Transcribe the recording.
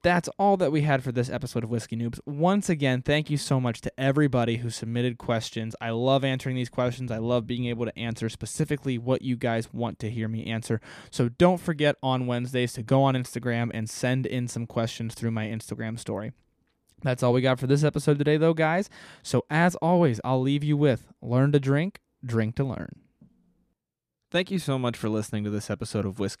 that's all that we had for this episode of Whiskey Noobs. Once again, thank you so much to everybody who submitted questions. I love answering these questions. I love being able to answer specifically what you guys want to hear me answer. So don't forget on Wednesdays to go on Instagram and send in some questions through my Instagram story. That's all we got for this episode today, though, guys. So as always, I'll leave you with learn to drink, drink to learn. Thank you so much for listening to this episode of